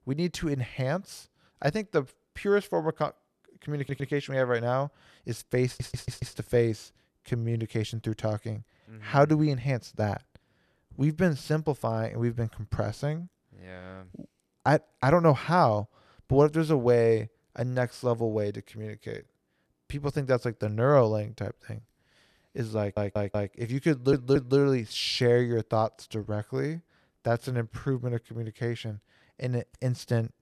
we need to enhance i think the purest form of co- communication we have right now is face-to-face communication through talking mm-hmm. how do we enhance that we've been simplifying and we've been compressing yeah I, I don't know how but what if there's a way a next level way to communicate people think that's like the neuralink type thing is like if you could literally share your thoughts directly that's an improvement of communication in an instant